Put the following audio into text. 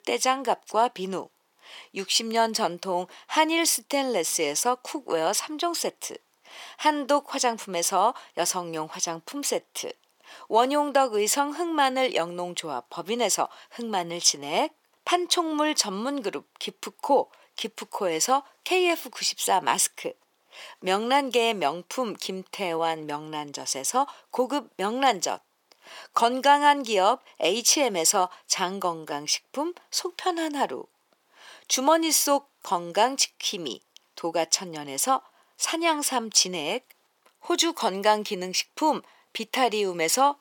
비누. 60년 전통 한일 스텐레스에서 쿡웨어 3종 세트. 한독 화장품에서 여성용 화장품 세트. 원용덕 의성 흑마늘 영농조합 법인에서 흑마늘 진액 판촉물 전문그룹 기프코. 기프코에서 KF94 마스크. 명란계의 명품 김태환 명란젓에서 고급 명란젓. 건강한 기업 (H&M에서) 장 건강식품 속 편한 하루 주머니 속건강지킴이 도가천년에서 산양삼 진액 호주 건강기능식품 비타리움에서